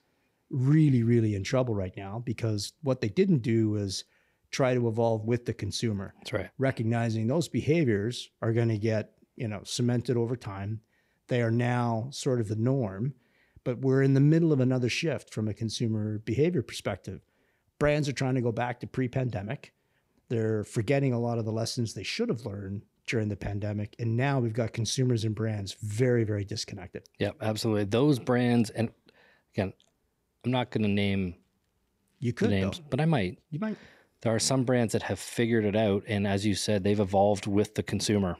really really in trouble right now because what they didn't do is try to evolve with the consumer that's right recognizing those behaviors are going to get you know cemented over time they are now sort of the norm but we're in the middle of another shift from a consumer behavior perspective brands are trying to go back to pre pandemic they're forgetting a lot of the lessons they should have learned during the pandemic, and now we've got consumers and brands very, very disconnected. Yeah, absolutely. Those brands, and again, I'm not going to name you could the names, though. but I might. You might. There are some brands that have figured it out, and as you said, they've evolved with the consumer